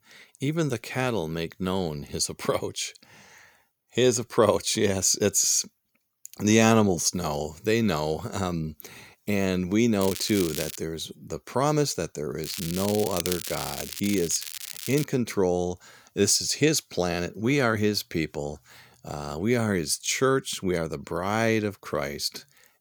even the cattle make known his approach his approach yes it's the animals know they know um and we know too that there's the promise that there is no other god he is in control this is his planet we are his people uh, we are his church we are the bride of christ